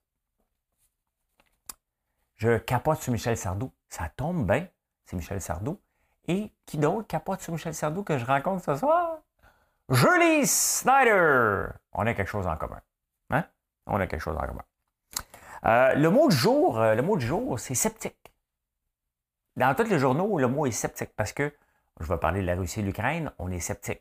Je capote sur Michel Sardou. Ça tombe bien, c'est Michel Sardou. Et qui d'autre capote sur Michel Sardou que je rencontre ce soir? Julie Snyder! On a quelque chose en commun. Hein? On a quelque chose en commun. Euh, le mot du jour, le mot du jour, c'est sceptique. Dans tous les journaux, le mot est sceptique parce que je vais parler de la Russie et de l'Ukraine, on est